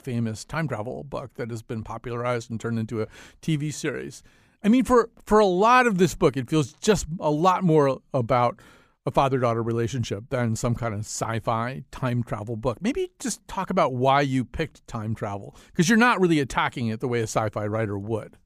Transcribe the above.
famous time travel book that has been popularized and turned into a TV series, I mean, for for a lot of this book, it feels just a lot more about a father daughter relationship than some kind of sci fi time travel book. Maybe just talk about why you picked time travel because you're not really attacking it the way a sci fi writer would.